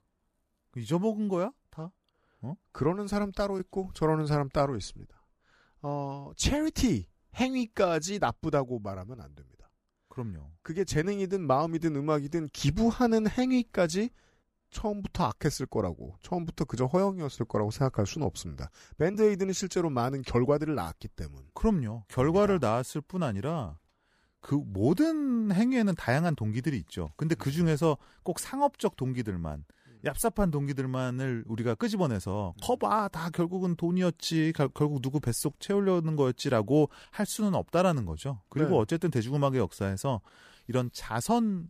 잊어먹은 거야? 어? 그러는 사람 따로 있고 저러는 사람 따로 있습니다. 어, 체리티 행위까지 나쁘다고 말하면 안 됩니다. 그럼요. 그게 재능이든 마음이든 음악이든 기부하는 행위까지 처음부터 악했을 거라고 처음부터 그저 허영이었을 거라고 생각할 수는 없습니다. 밴드에이드는 실제로 많은 결과들을 낳았기 때문. 그럼요. 결과를 낳았을 아. 뿐 아니라 그 모든 행위에는 다양한 동기들이 있죠. 근데 음. 그 중에서 꼭 상업적 동기들만. 얍삽한 동기들만을 우리가 끄집어내서 커봐 음. 다 결국은 돈이었지 결, 결국 누구 뱃속 채우려는 거였지라고 할 수는 없다라는 거죠 그리고 네. 어쨌든 대중음악의 역사에서 이런 자선